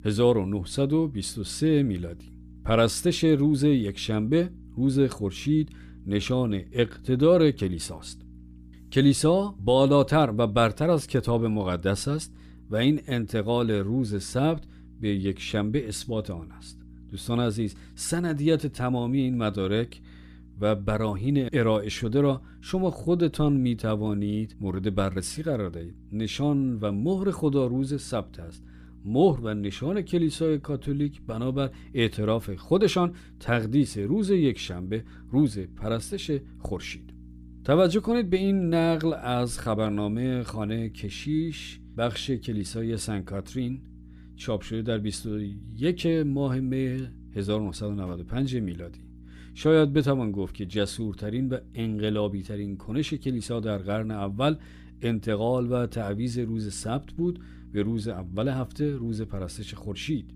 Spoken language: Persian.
میلادی. پرستش روز یکشنبه روز خورشید نشان اقتدار کلیسا است. کلیسا بالاتر و برتر از کتاب مقدس است و این انتقال روز سبت به یک شنبه اثبات آن است دوستان عزیز سندیت تمامی این مدارک و براهین ارائه شده را شما خودتان می توانید مورد بررسی قرار دهید نشان و مهر خدا روز سبت است مهر و نشان کلیسای کاتولیک بنابر اعتراف خودشان تقدیس روز یک شنبه روز پرستش خورشید توجه کنید به این نقل از خبرنامه خانه کشیش بخش کلیسای سن کاترین چاپ شده در 21 ماه مه 1995 میلادی شاید بتوان گفت که جسورترین و انقلابی ترین کنش کلیسا در قرن اول انتقال و تعویز روز سبت بود به روز اول هفته روز پرستش خورشید